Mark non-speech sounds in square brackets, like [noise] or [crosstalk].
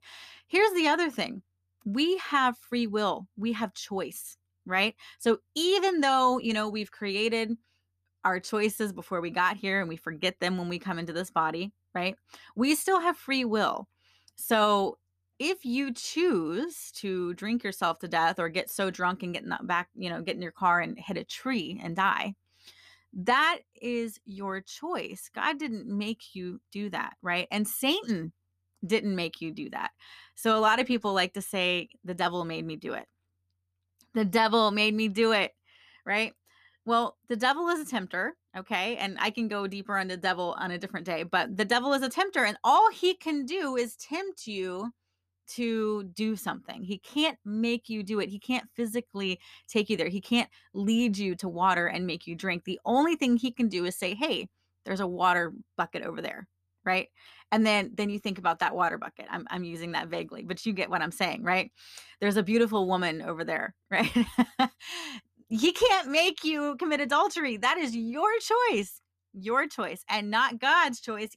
here's the other thing we have free will we have choice right so even though you know we've created our choices before we got here and we forget them when we come into this body, right? We still have free will. So if you choose to drink yourself to death or get so drunk and get in the back, you know, get in your car and hit a tree and die, that is your choice. God didn't make you do that, right? And Satan didn't make you do that. So a lot of people like to say, the devil made me do it. The devil made me do it, right? well the devil is a tempter okay and i can go deeper on the devil on a different day but the devil is a tempter and all he can do is tempt you to do something he can't make you do it he can't physically take you there he can't lead you to water and make you drink the only thing he can do is say hey there's a water bucket over there right and then then you think about that water bucket i'm, I'm using that vaguely but you get what i'm saying right there's a beautiful woman over there right [laughs] He can't make you commit adultery. That is your choice, your choice, and not God's choice